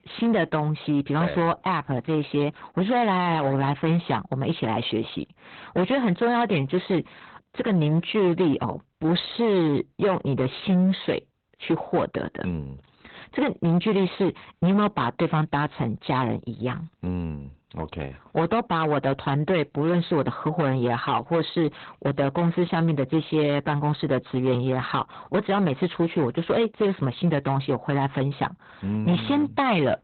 新的东西，比方说 app 这些，我就说、欸、来来来，我来分享，我们一起来学习。我觉得很重要一点就是这个凝聚力哦，不是用你的薪水。去获得的，嗯，这个凝聚力是你有没有把对方当成家人一样？嗯，OK，我都把我的团队，不论是我的合伙人也好，或是我的公司下面的这些办公室的职员也好，我只要每次出去，我就说，哎、欸，这有什么新的东西，我回来分享。嗯、你先带